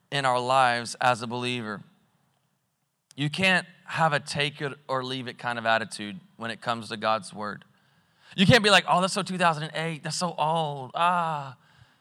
in our lives as a believer. You can't have a take it or leave it kind of attitude when it comes to God's Word. You can't be like, oh, that's so 2008, that's so old, ah.